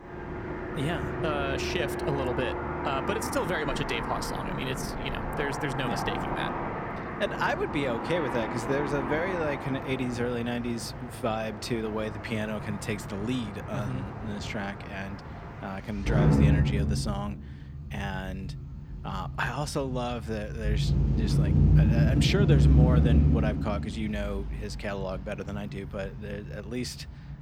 yeah uh, shift a little bit. Uh, but it's still very much a Dave Hawes song. I mean, it's you know there's there's no yeah. mistaking that. And I would be okay with that because there's a very like kind of 80s, early 90s vibe to the way the piano kind of takes the lead on mm-hmm. this track and uh, kind of drives the energy of the song. And uh, I also love that there's just like, I, I'm sure there's more than what I've caught because you know his catalog better than I do, but there's at least